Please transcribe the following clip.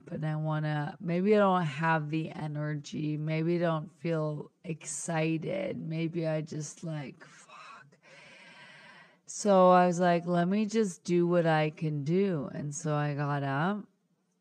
and I want to. Maybe I don't have the energy. Maybe I don't feel excited. Maybe I just like, fuck. So I was like, let me just do what I can do. And so I got up